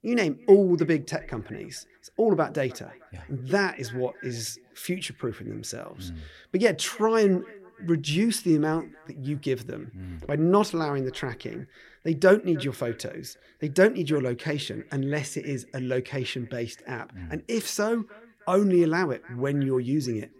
you name all the big tech companies, it's all about data. Yeah. And That is what is future proofing themselves. Mm. But yeah, try and reduce the amount that you give them mm. by not allowing the tracking. They don't need your photos. They don't need your location unless it is a location-based app, mm. and if so, only allow it when you're using it,